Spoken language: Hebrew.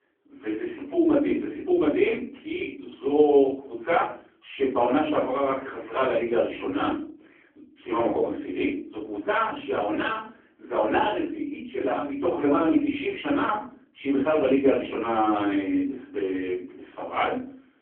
וזה סיפור מדהים. זה סיפור מדהים, כי זו קבוצה שבעונה שעברה רק חזרה לליגה הראשונה. סיימה מקום עשירי, זו קבוצה שהעונה, זו העונה הרביעית שלה מתוך למעלה מ-90 שנה, שהיא בכלל בליגה הראשונה בספרד, ב-